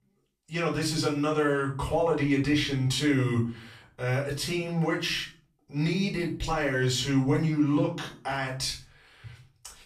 you know, this is another quality addition to. Uh, a team which needed players who, when you look at,